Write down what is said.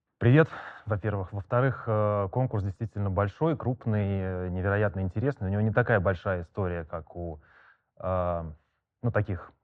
Привет, во-первых. Во-вторых, э, конкурс действительно большой, крупный, невероятно интересный. У него не такая большая история, как у э, ну, таких